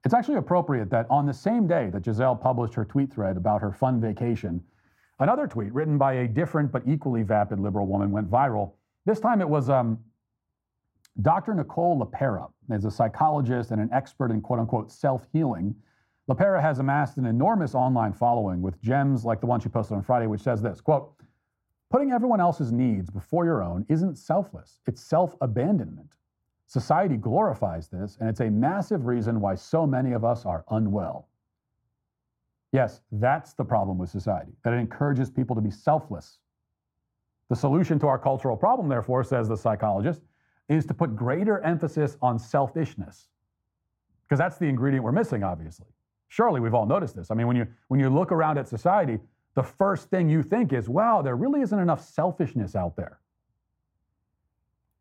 it's actually appropriate that on the same day that giselle published her tweet thread about her fun vacation another tweet written by a different but equally vapid liberal woman went viral this time it was um, dr nicole lapera as a psychologist and an expert in quote-unquote self-healing lapera has amassed an enormous online following with gems like the one she posted on friday which says this quote putting everyone else's needs before your own isn't selfless it's self-abandonment Society glorifies this and it's a massive reason why so many of us are unwell. Yes, that's the problem with society that it encourages people to be selfless. The solution to our cultural problem, therefore, says the psychologist, is to put greater emphasis on selfishness because that's the ingredient we're missing, obviously. Surely we've all noticed this. I mean when you when you look around at society, the first thing you think is, wow, there really isn't enough selfishness out there.